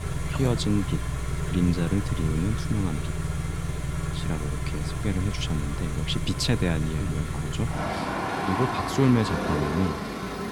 휘어진 빛, 어. 그림자를 드리우는 투명한 빛이라고 이렇게 소개를 해주셨는데 역시 빛에 대한 이야기가 음. 나오죠. 그리고 박솔매 작가님이